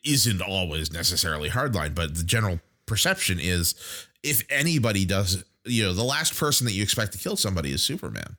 isn't always necessarily hard line but the general perception is if anybody does you know the last person that you expect to kill somebody is superman